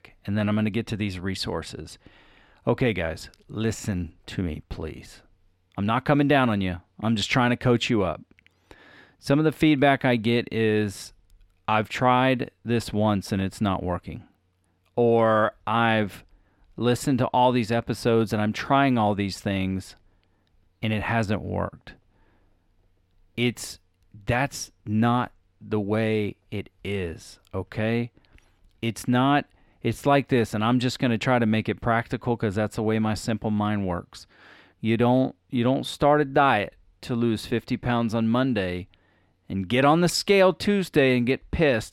and then I'm going to get to these resources. Okay, guys, listen to me, please. I'm not coming down on you. I'm just trying to coach you up. Some of the feedback I get is I've tried this once and it's not working. Or I've listened to all these episodes and I'm trying all these things and it hasn't worked. It's, that's not the way it is, okay? It's not it's like this, and I'm just gonna try to make it practical because that's the way my simple mind works. You don't you don't start a diet to lose fifty pounds on Monday and get on the scale tuesday and get